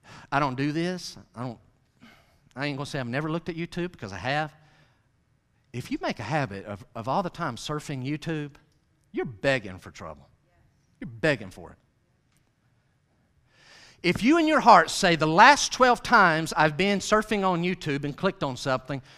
i don't do this i don't i ain't going to say i've never looked at youtube because i have if you make a habit of, of all the time surfing youtube you're begging for trouble you're begging for it if you in your heart say the last 12 times i've been surfing on youtube and clicked on something